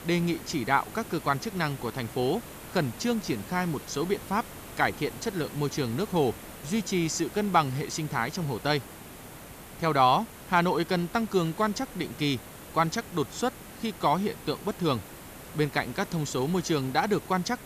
đề nghị chỉ đạo các cơ quan chức năng của thành phố khẩn trương triển khai một số biện pháp cải thiện chất lượng môi trường nước hồ, duy trì sự cân bằng hệ sinh thái trong hồ Tây. Theo đó, Hà Nội cần tăng cường quan trắc định kỳ, quan trắc đột xuất khi có hiện tượng bất thường. Bên cạnh các thông số môi trường đã được quan trắc